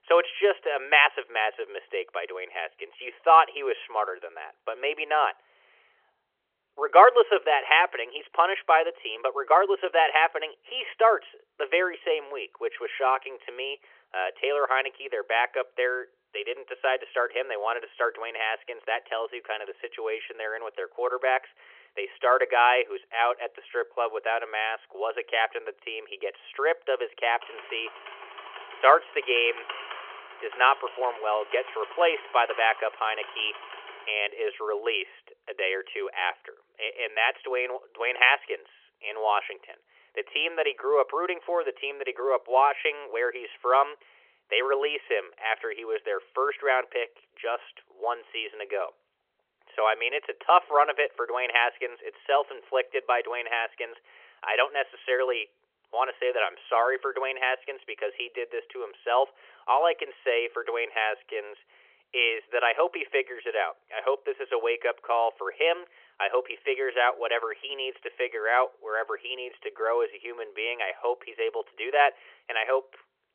So it's just a massive, massive mistake by Dwayne Haskins. You thought he was smarter than that, but maybe not. Regardless of that happening, he's punished by the team. But regardless of that happening, he starts the very same week, which was shocking to me. Uh, Taylor Heineke, their backup there, they didn't decide to start him. They wanted to start Dwayne Haskins. That tells you kind of the situation they're in with their quarterbacks. They start a guy who's out at the strip club without a mask, was a captain of the team. He gets stripped of his captaincy, starts the game, does not perform well, gets replaced by the backup Heineke and is released a day or two after. And that's Dwayne, Dwayne Haskins in Washington. The team that he grew up rooting for, the team that he grew up watching where he's from, they release him after he was their first round pick just one season ago. So I mean, it's a tough run of it for Dwayne Haskins. It's self-inflicted by Dwayne Haskins. I don't necessarily want to say that I'm sorry for Dwayne Haskins because he did this to himself. All I can say for Dwayne Haskins is that I hope he figures it out. I hope this is a wake up call for him. I hope he figures out whatever he needs to figure out wherever he needs to grow as a human being. I hope he's able to do that. And I hope.